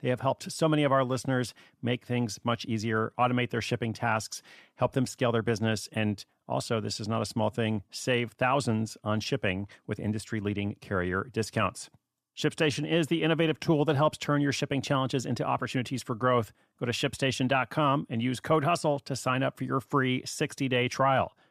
have helped so many of our listeners make things much easier, automate their shipping tasks, help them scale their business, and also, this is not a small thing, save thousands on shipping with industry-leading carrier discounts. ShipStation is the innovative tool that helps turn your shipping challenges into opportunities for growth. Go to shipstation.com and use code hustle to sign up for your free 60-day trial.